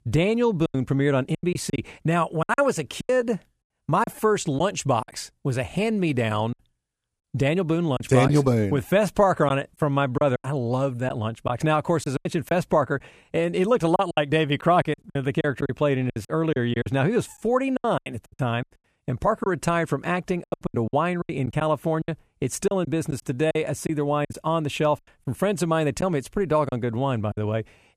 Daniel Boone premiered on NBC. Now, when I was a kid, my first lunchbox was a hand-me-down. Daniel Boone lunchbox Daniel Boone. with Fess Parker on it from my brother. I love that lunchbox. Now, of course, as I mentioned, Fess Parker, and it looked a lot like Davy Crockett, the character he played in his earlier years. Now, he was 49 at the time, and Parker retired from acting, opened a winery in California. It's still in business today. I see their wines on the shelf from friends of mine. They tell me it's pretty doggone good wine, by the way.